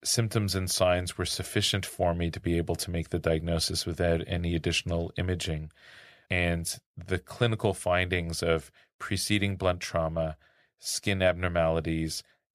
symptoms and signs were sufficient for me to be able to make the diagnosis without any additional imaging. And the clinical findings of preceding blunt trauma, skin abnormalities,